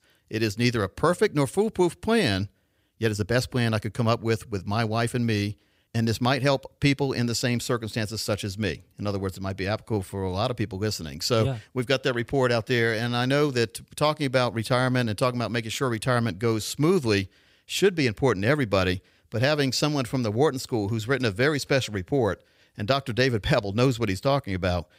It is neither a perfect nor foolproof plan, yet it's the best plan I could come up with with my wife and me and this might help people in the same circumstances such as me. In other words, it might be applicable for a lot of people listening. So yeah. we've got that report out there. And I know that talking about retirement and talking about making sure retirement goes smoothly should be important to everybody. But having someone from the Wharton School who's written a very special report, and Dr. David Pebble knows what he's talking about.